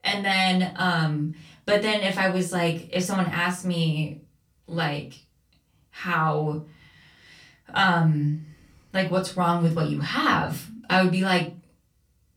and then um but then if i was like if someone asked me like how um like what's wrong with what you have i would be like